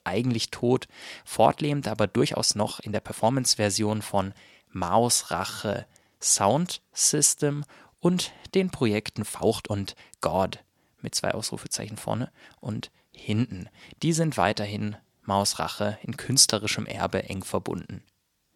eigentlich tot, fortlebt aber durchaus noch in der Performance Version von Maus Rache Sound System und den Projekten Faucht und God mit zwei Ausrufezeichen vorne und hinten. Die sind weiterhin Mausrache in künstlerischem Erbe eng verbunden.